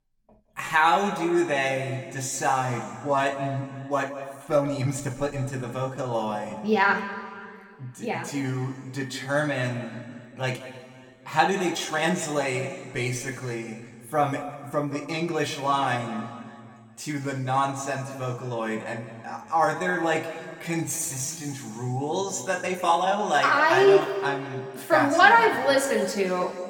how do they decide what what phonemes to put into the Vocaloid? Yeah. D- yeah, To determine, like, how do they translate basically from from the English line to the nonsense Vocaloid? And are there like consistent rules that they follow? Like, I, I don't. I'm from fascinated. what I've listened to.